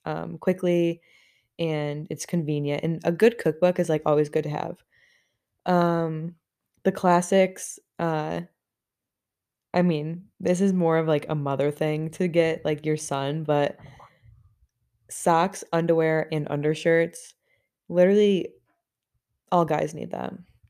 um quickly and it's convenient and a good cookbook is like always good to have um the classics uh i mean this is more of like a mother thing to get like your son but socks underwear and undershirts literally all guys need them